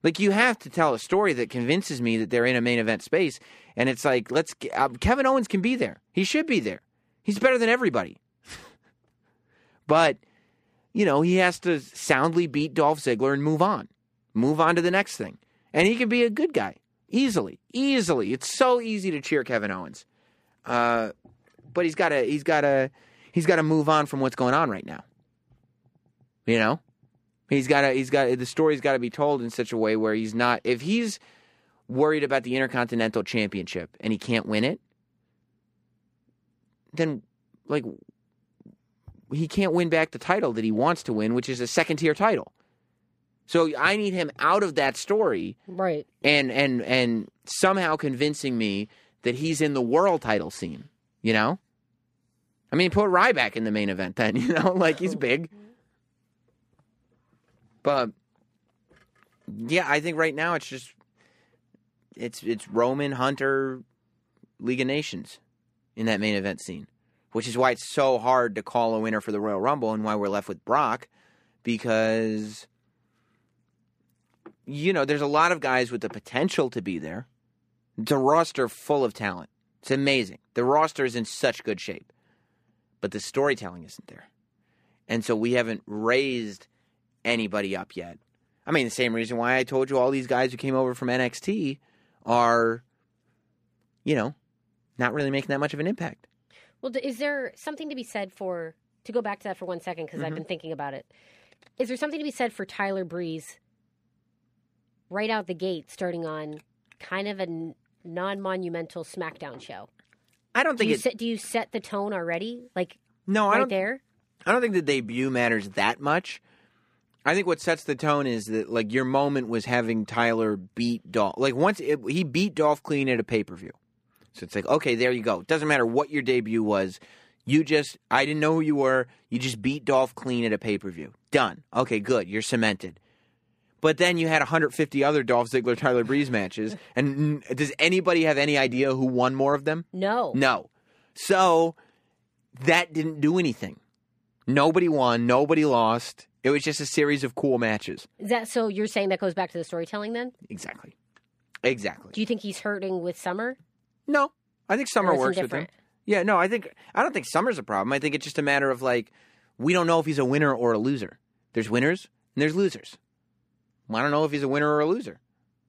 Like you have to tell a story that convinces me that they're in a main event space and it's like let's get, uh, Kevin Owens can be there. He should be there. He's better than everybody, but you know he has to soundly beat Dolph Ziggler and move on, move on to the next thing, and he can be a good guy easily. Easily, it's so easy to cheer Kevin Owens, uh, but he's got to, he's got to, he's got to move on from what's going on right now. You know, he's got to, he's got the story's got to be told in such a way where he's not. If he's worried about the Intercontinental Championship and he can't win it. Then like he can't win back the title that he wants to win, which is a second tier title. So I need him out of that story right. and, and and somehow convincing me that he's in the world title scene, you know? I mean put Ryback in the main event then, you know, like he's big. But yeah, I think right now it's just it's it's Roman Hunter League of Nations. In that main event scene, which is why it's so hard to call a winner for the Royal Rumble and why we're left with Brock because, you know, there's a lot of guys with the potential to be there. It's a roster full of talent. It's amazing. The roster is in such good shape, but the storytelling isn't there. And so we haven't raised anybody up yet. I mean, the same reason why I told you all these guys who came over from NXT are, you know, not really making that much of an impact. Well, is there something to be said for, to go back to that for one second, because mm-hmm. I've been thinking about it. Is there something to be said for Tyler Breeze right out the gate, starting on kind of a non monumental SmackDown show? I don't think Do you, it's, se, do you set the tone already? Like no, right I don't, there? I don't think the debut matters that much. I think what sets the tone is that, like, your moment was having Tyler beat Dolph. Like, once it, he beat Dolph Clean at a pay per view. So it's like, okay, there you go. It doesn't matter what your debut was. You just, I didn't know who you were. You just beat Dolph clean at a pay per view. Done. Okay, good. You're cemented. But then you had 150 other Dolph Ziggler, Tyler Breeze matches. And n- does anybody have any idea who won more of them? No. No. So that didn't do anything. Nobody won. Nobody lost. It was just a series of cool matches. That So you're saying that goes back to the storytelling then? Exactly. Exactly. Do you think he's hurting with summer? No, I think summer works different. with him. Yeah, no, I think I don't think summer's a problem. I think it's just a matter of like, we don't know if he's a winner or a loser. There's winners and there's losers. I don't know if he's a winner or a loser.